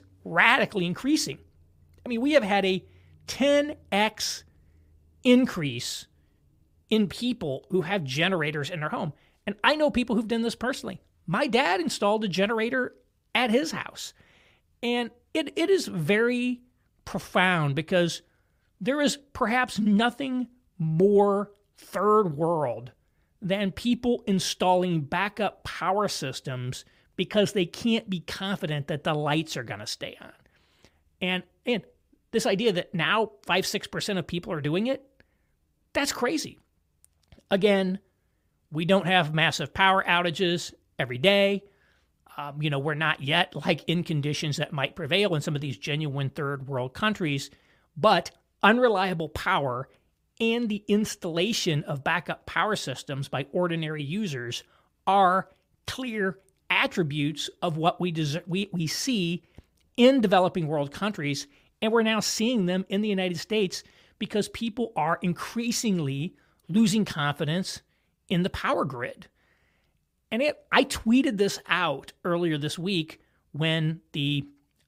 radically increasing. I mean, we have had a 10x increase in people who have generators in their home. And I know people who've done this personally my dad installed a generator at his house. and it, it is very profound because there is perhaps nothing more third world than people installing backup power systems because they can't be confident that the lights are going to stay on. And, and this idea that now 5-6% of people are doing it, that's crazy. again, we don't have massive power outages every day. Um, you know we're not yet like in conditions that might prevail in some of these genuine third world countries, but unreliable power and the installation of backup power systems by ordinary users are clear attributes of what we des- we, we see in developing world countries and we're now seeing them in the United States because people are increasingly losing confidence in the power grid. And it, I tweeted this out earlier this week when the, uh,